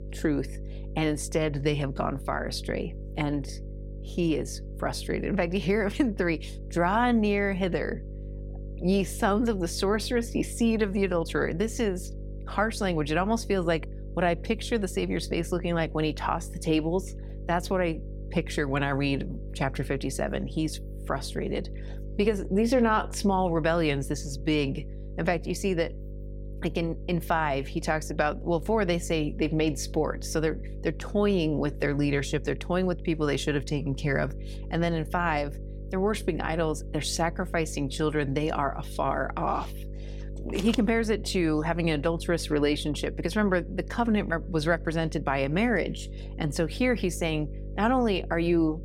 truth, and instead they have gone far astray. And he is frustrated. In fact, you hear him in three draw near hither, ye sons of the sorceress, ye seed of the adulterer. This is harsh language. It almost feels like what I picture the Savior's face looking like when he tossed the tables. That's what I picture when I read chapter 57. He's frustrated because these are not small rebellions. This is big. In fact, you see that. Like in, in five, he talks about, well, four, they say they've made sports. So they're they're toying with their leadership, they're toying with people they should have taken care of. And then in five, they're worshiping idols, they're sacrificing children, they are afar off. He compares it to having an adulterous relationship because remember, the covenant was represented by a marriage. And so here he's saying, not only are you